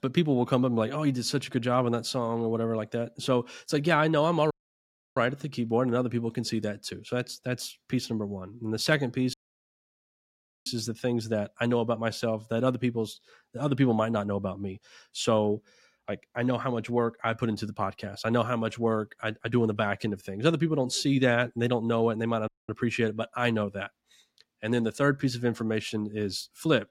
but people will come up and be like, "Oh, you did such a good job on that song, or whatever, like that." So it's like, yeah, I know I'm all right at the keyboard, and other people can see that too. So that's, that's piece number one. And the second piece is the things that I know about myself that other people's that other people might not know about me. So like, I know how much work I put into the podcast. I know how much work I, I do on the back end of things. Other people don't see that and they don't know it and they might not appreciate it. But I know that. And then the third piece of information is